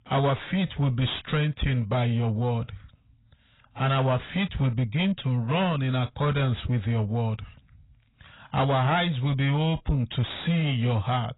Our feet will be strengthened by your word, and our feet will begin to run in accordance with your word. Our eyes will be opened to see your